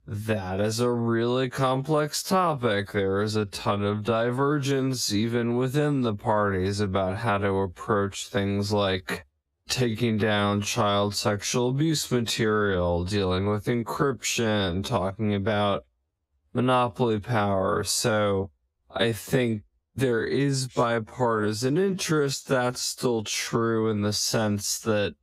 that is a really complex topic there is a ton of divergence even within the parties about how to approach things like taking down child sexual abuse material dealing with encryption talking about monopoly power so i think there is bipartisan interest that's still true in the sense that